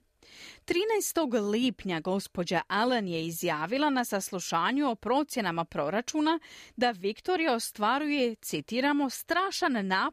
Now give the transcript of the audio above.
13. lipnja gospođa Allen je izjavila na saslušanju o procjenama proračuna da Viktorija ostvaruje, citiramo, strašan